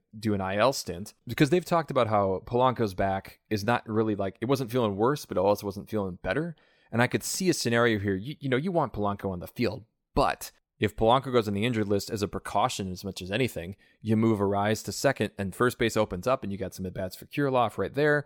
do an IL stint because they've talked about how Polanco's back is not really like it wasn't feeling worse, but it also wasn't feeling better. And I could see a scenario here. You, you know, you want Polanco on the field. But if Polanco goes on the injured list as a precaution, as much as anything, you move a rise to second and first base opens up, and you got some at bats for Kirilov right there,